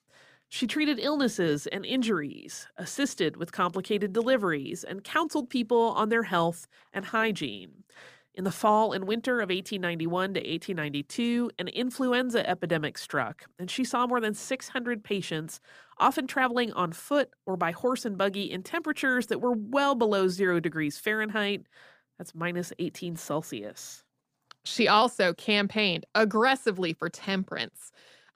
She treated illnesses and injuries, assisted with complicated deliveries, and counseled people on their health and hygiene. In the fall and winter of 1891 to 1892, an influenza epidemic struck, and she saw more than 600 patients often traveling on foot or by horse and buggy in temperatures that were well below zero degrees Fahrenheit. That's minus 18 Celsius. She also campaigned aggressively for temperance.